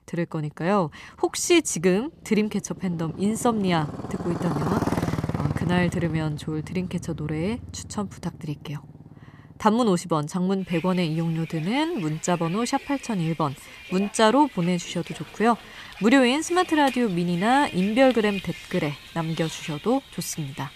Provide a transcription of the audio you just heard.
들을 거니까요. 혹시 지금 드림캐처 팬덤 인썸니아 듣고 있다면 어, 그날 들으면 좋을 드림캐처 노래 추천 부탁드릴게요. 단문 50원, 장문 100원의 이용료 드는 문자번호 샵 #8001번 문자로 보내주셔도 좋고요. 무료인 스마트 라디오 미니나 인별그램 댓글에 남겨주셔도 좋습니다.